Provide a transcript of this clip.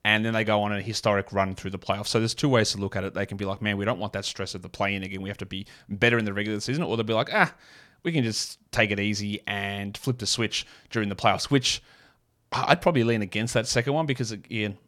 and then they go on a historic run through the playoffs. So there's two ways to look at it. They can be like, man, we don't want that stress of the play-in again. We have to be better in the regular season or they'll be like, ah, we can just take it easy and flip the switch during the playoffs, which I'd probably lean against that second one because, again, yeah,